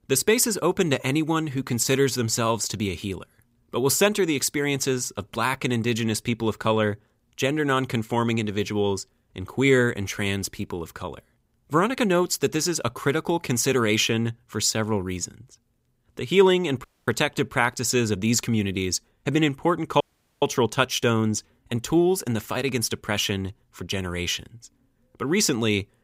the space is open to anyone who considers themselves to be a healer, but will center the experiences of Black and Indigenous people of color, gender nonconforming individuals, and queer and trans people of color. Veronica notes that this is a critical consideration for several reasons. The healing and protective practices of these communities have been important cultural touchstones and tools in the fight against oppression for generations but recently